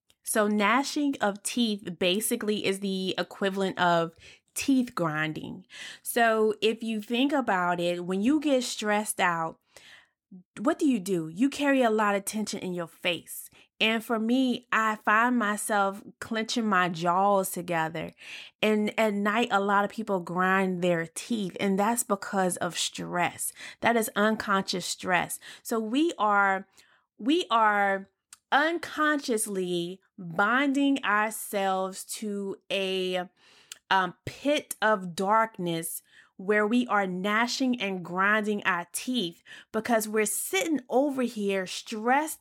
So gnashing of teeth basically is the equivalent of teeth grinding. So if you think about it, when you get stressed out, what do you do? You carry a lot of tension in your face. And for me, I find myself clenching my jaws together and at night, a lot of people grind their teeth and that's because of stress. That is unconscious stress. So we are, we are. Unconsciously binding ourselves to a um, pit of darkness where we are gnashing and grinding our teeth because we're sitting over here